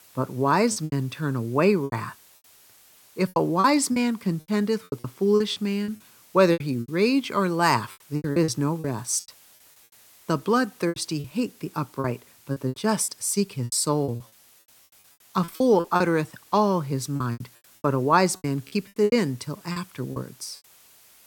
but wise men turn away wrath. If a wise man contendeth with a foolish man, whether he rage or laugh, there is no rest. The bloodthirsty hate the upright, but the just seek his soul. A fool uttereth all his mind, but a wise man keepeth it in till afterwards.